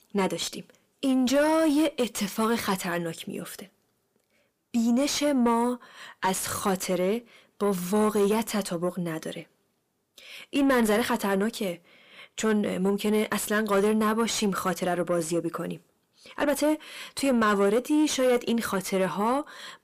نداشتیم اینجا یه اتفاق خطرناک میفته بینش ما از خاطره با واقعیت تطابق نداره این منظره خطرناکه چون ممکنه اصلا قادر نباشیم خاطره رو بازیابی کنیم البته توی مواردی شاید این خاطره ها